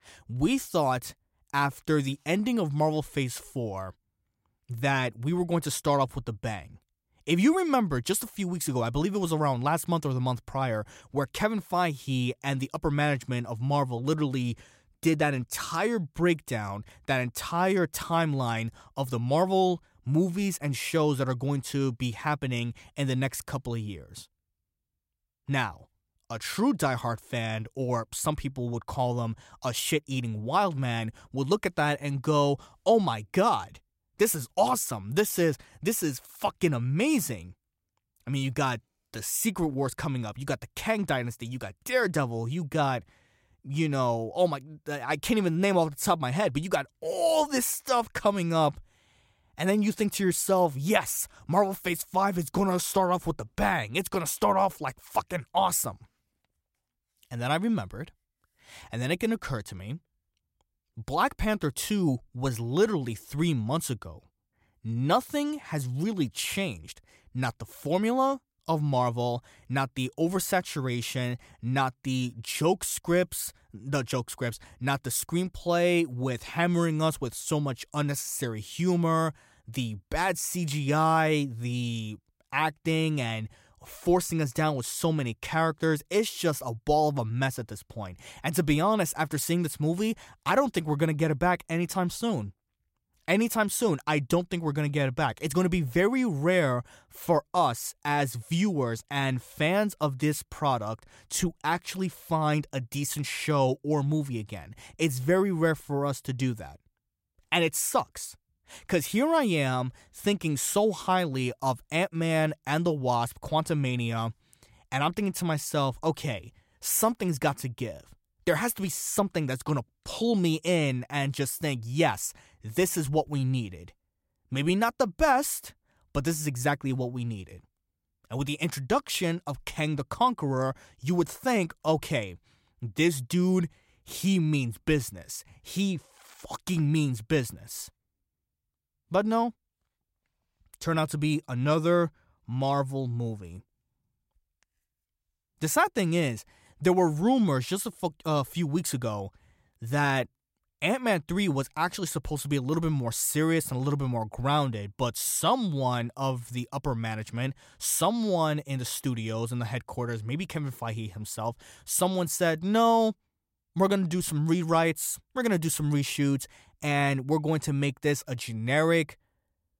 We thought after the ending of Marvel Phase Four that we were going to start off with a bang. If you remember, just a few weeks ago, I believe it was around last month or the month prior, where Kevin Feige and the upper management of Marvel literally did that entire breakdown, that entire timeline of the Marvel movies and shows that are going to be happening in the next couple of years now a true diehard fan or some people would call them a shit-eating wild man would look at that and go oh my god this is awesome this is this is fucking amazing i mean you got the secret wars coming up you got the kang dynasty you got daredevil you got you know oh my i can't even name off the top of my head but you got all this stuff coming up and then you think to yourself, yes, Marvel Phase 5 is gonna start off with a bang. It's gonna start off like fucking awesome. And then I remembered, and then it can occur to me Black Panther 2 was literally three months ago. Nothing has really changed, not the formula of marvel, not the oversaturation, not the joke scripts, the joke scripts, not the screenplay with hammering us with so much unnecessary humor, the bad CGI, the acting and forcing us down with so many characters. It's just a ball of a mess at this point. And to be honest, after seeing this movie, I don't think we're going to get it back anytime soon. Anytime soon, I don't think we're going to get it back. It's going to be very rare for us as viewers and fans of this product to actually find a decent show or movie again. It's very rare for us to do that. And it sucks. Because here I am thinking so highly of Ant Man and the Wasp, Quantum Mania, and I'm thinking to myself, okay, something's got to give. There has to be something that's gonna pull me in and just think, yes, this is what we needed. Maybe not the best, but this is exactly what we needed. And with the introduction of Kang the Conqueror, you would think, okay, this dude, he means business. He fucking means business. But no, turned out to be another Marvel movie. The sad thing is, there were rumors just a few weeks ago that Ant-Man three was actually supposed to be a little bit more serious and a little bit more grounded. But someone of the upper management, someone in the studios in the headquarters, maybe Kevin Feige himself, someone said, "No, we're gonna do some rewrites. We're gonna do some reshoots, and we're going to make this a generic